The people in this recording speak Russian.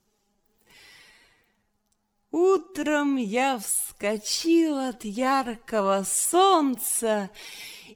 Утром я вскочил от яркого солнца